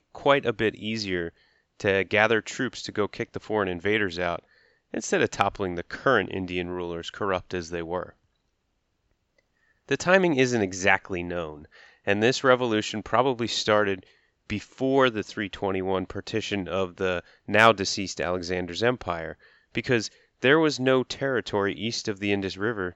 quite a bit easier to gather troops to go kick the foreign invaders out instead of toppling the current Indian rulers, corrupt as they were. The timing isn't exactly known, and this revolution probably started before the 321 partition of the now deceased Alexander's empire because there was no territory east of the Indus River